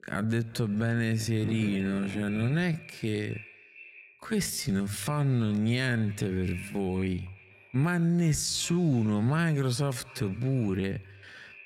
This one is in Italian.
ha detto bene Serino: cioè non è che questi non fanno niente per voi, ma nessuno, Microsoft pure.